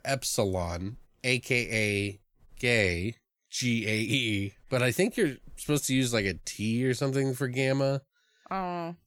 Epsilon, A.K.A. Gay G A E. But I think you're supposed to use like a T or something for Gamma. Oh.